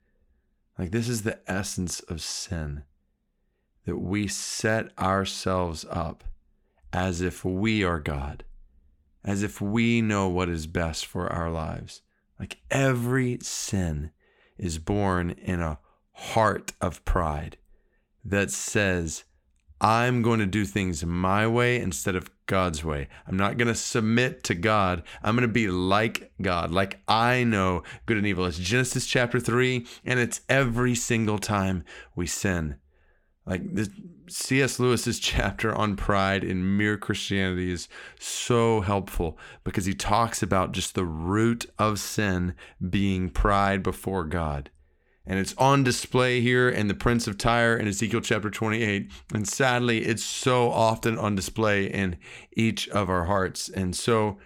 Like, this is the essence of sin that we set ourselves up as if we are God, as if we know what is best for our lives. Like, every sin is born in a heart of pride that says, I'm going to do things my way instead of. God's way. I'm not going to submit to God. I'm going to be like God, like I know good and evil. It's Genesis chapter three, and it's every single time we sin. Like this, C.S. Lewis's chapter on pride in mere Christianity is so helpful because he talks about just the root of sin being pride before God. And it's on display here in the Prince of Tyre in Ezekiel chapter 28. And sadly, it's so often on display in each of our hearts. And so